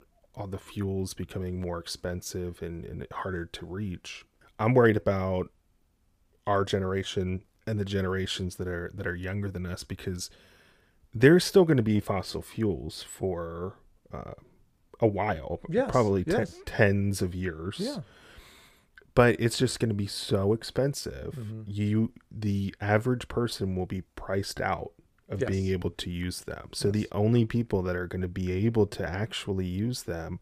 all the fuels becoming more expensive and, and harder to reach i'm worried about our generation and the generations that are that are younger than us because there's still going to be fossil fuels for uh a while yes, probably ten, yes. tens of years yeah. but it's just going to be so expensive mm-hmm. you the average person will be priced out of yes. being able to use them so yes. the only people that are going to be able to actually use them